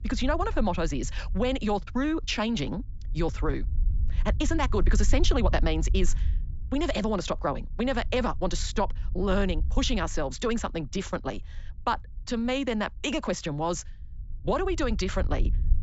Because you know, one of her mottos is when you're through changing, you're through. And isn't that good? Because essentially, what that means is we never ever want to stop growing. We never ever want to stop learning, pushing ourselves, doing something differently. But to me, then that bigger question was what are we doing differently?